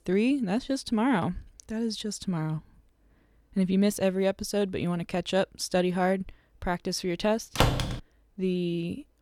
three. And that's just tomorrow. That is just tomorrow. And if you miss every episode but you want to catch up, study hard, practice for your test, the,